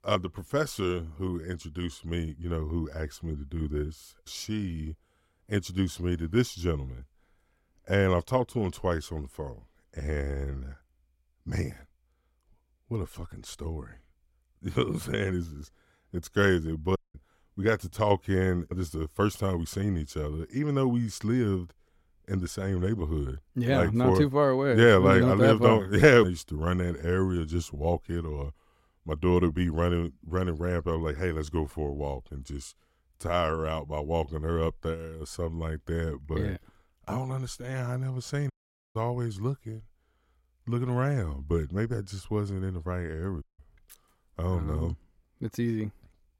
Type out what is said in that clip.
uh, the professor who introduced me, you know, who asked me to do this, she introduced me to this gentleman. And I've talked to him twice on the phone and man, what a fucking story. You know what I'm saying? It's, just, it's crazy. But we got to talk in this is the first time we have seen each other, even though we just lived in the same neighborhood. Yeah, like not for, too far away. Yeah, we'll like I lived on of. yeah. I used to run that area, just walk it or my daughter would be running running ramp, I was like, Hey, let's go for a walk and just tire her out by walking her up there or something like that. But yeah. I don't understand I never seen it always looking looking around, but maybe I just wasn't in the right area. I don't um, know it's easy